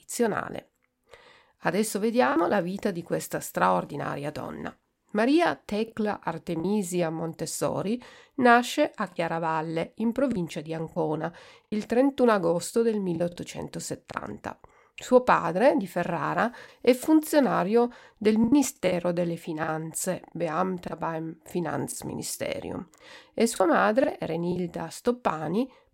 Adesso vediamo la vita di questa straordinaria donna. Maria Tecla Artemisia Montessori nasce a Chiaravalle, in provincia di Ancona, il 31 agosto del 1870. Suo padre, di Ferrara, è funzionario del Ministero delle Finanze, Beamta beim Finanzministerium, e sua madre Renilda Stoppani,